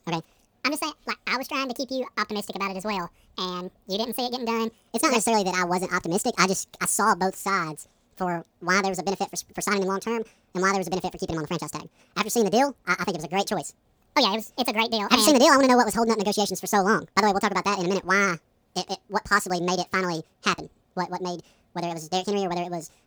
Okay, I'm just saying. Like I was trying to keep you optimistic about it as well, and you didn't see it getting done. It's not Re- necessarily that I wasn't optimistic. I just I saw both sides for why there was a benefit for, for signing him long term, and why there was a benefit for keeping him on the franchise tag. After seeing the deal, I, I think it was a great choice. Oh yeah, it was. It's a great deal. After and- seeing the deal, I want to know what was holding up negotiations for so long. By the way, we'll talk about that in a minute. Why. It, it what possibly made it finally happen, what what made, whether it was Derek Henry or whether it was